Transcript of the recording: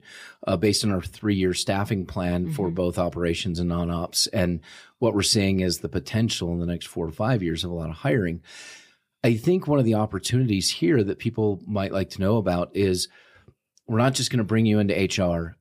uh, based on our three year staffing plan mm-hmm. for both operations and non ops. And what we're seeing is the potential in the next four or five years of a lot of hiring. I think one of the opportunities here that people might like to know about is we're not just going to bring you into HR